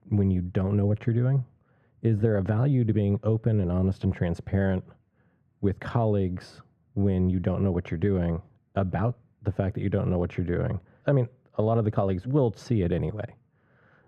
when you don't know what you're doing is there a value to being open and honest and transparent with colleagues when you don't know what you're doing about the fact that you don't know what you're doing i mean a lot of the colleagues will see it anyway